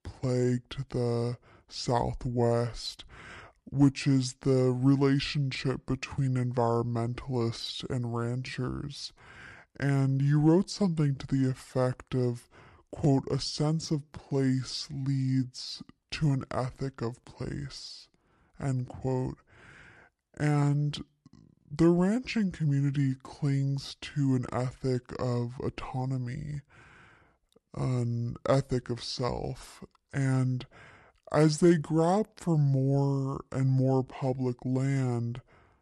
plagued the southwest, which is the relationship between environmentalists and ranchers. and you wrote something to the effect of, quote, a sense of place leads to an ethic of place, end quote. and the ranching community clings to an ethic of autonomy an ethic of self and as they grab for more and more public land